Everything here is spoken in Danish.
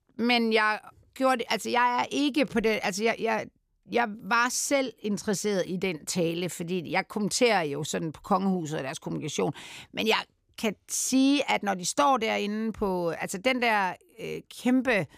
men jeg gjorde, altså, jeg er ikke på det, altså, jeg, jeg jeg var selv interesseret i den tale, fordi jeg kommenterer jo sådan på kongehuset og deres kommunikation, men jeg kan sige at når de står derinde på altså den der øh, kæmpe